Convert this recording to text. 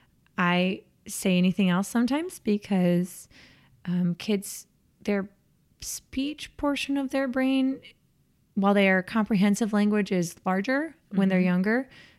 I say anything else. Sometimes because um, kids, their speech portion of their brain while their comprehensive language is larger mm-hmm. when they're younger